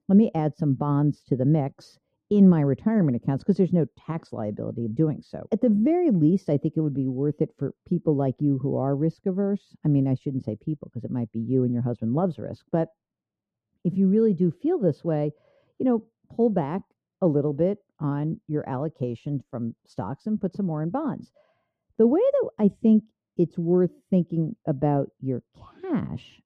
let me add some bonds to the mix in my retirement accounts because there's no tax liability of doing so. At the very least, I think it would be worth it for people like you who are risk averse. I mean, I shouldn't say people because it might be you and your husband loves risk, but if you really do feel this way, you know, pull back a little bit on your allocation from stocks and put some more in bonds. The way that I think it's worth thinking about your cash